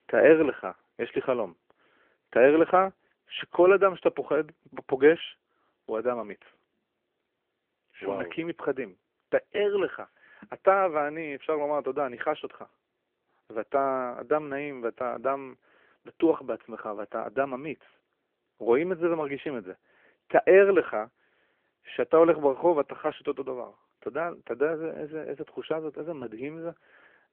תאר לך, יש לי חלום, תאר לך שכל אדם שאתה פוחד, פוגש הוא אדם אמיץ. הוא נקי מפחדים. תאר לך, אתה ואני, אפשר לומר, אתה יודע, אני חש אותך. ואתה אדם נעים, ואתה אדם בטוח בעצמך, ואתה אדם אמיץ. רואים את זה ומרגישים את זה. תאר לך שאתה הולך ברחוב ואתה חש את אותו דבר. אתה יודע איזה, איזה, איזה תחושה הזאת, איזה מדהים זה.